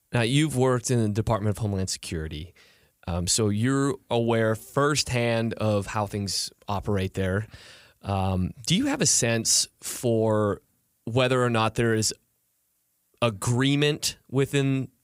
now you've worked in the Department of Homeland Security, um, so you're aware firsthand of how things operate there. Um, do you have a sense for whether or not there is agreement within